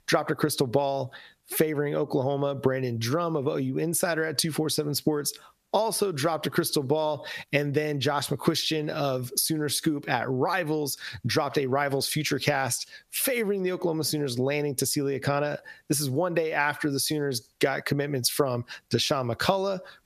dropped a crystal ball favoring oklahoma brandon drum of ou insider at 247 sports also dropped a crystal ball and then josh mcquestion of sooner scoop at rivals dropped a rivals future cast favoring the Oklahoma Sooners landing to Celia Akana. This is one day after the Sooners got commitments from Deshaun McCullough